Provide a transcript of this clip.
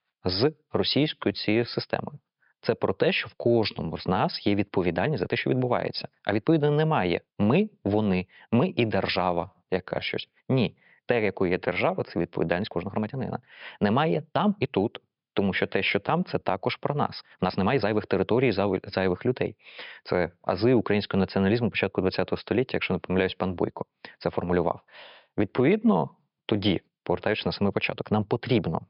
з російською цією системою. Це про те, що в кожному з нас є відповідальність за те, що відбувається. А відповідно немає ми, вони, ми і держава. яка щось ні, те, якою є держава, це відповідальність кожного громадянина. Немає там і тут, тому що те, що там, це також про нас. В нас немає зайвих територій, зайвих людей. Це ази українського націоналізму початку ХХ століття. Якщо не помиляюсь, пан Буйко це формулював. Відповідно тоді, повертаючись на самий початок, нам потрібно